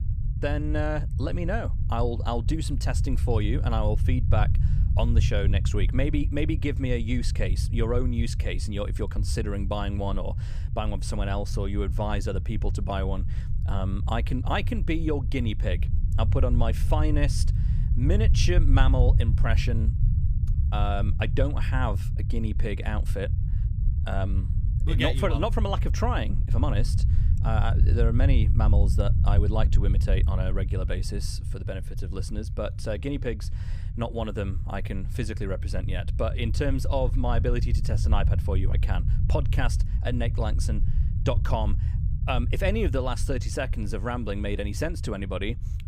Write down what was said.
then uh, let me know i'll i'll do some testing for you and i will feedback on the show next week maybe maybe give me a use case your own use case and you if you're considering buying one or buying one for someone else or you advise other people to buy one um i can i can be your guinea pig i'll put on my finest miniature mammal impression um i don't have a guinea pig outfit um We'll not, for, not from a lack of trying, if I'm honest. Uh, there are many mammals that I would like to imitate on a regular basis for the benefit of listeners, but uh, guinea pigs, not one of them I can physically represent yet. But in terms of my ability to test an iPad for you, I can. Podcast at Um, If any of the last 30 seconds of rambling made any sense to anybody,